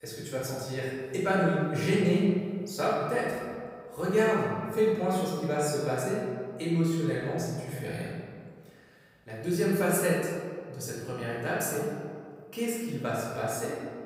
Est-ce que tu vas te sentir épanoui Gêné Ça peut être. Regarde, fais le point sur ce qui va se passer émotionnellement si tu fais rien. La deuxième facette de cette première étape, c'est qu'est-ce qu'il va se passer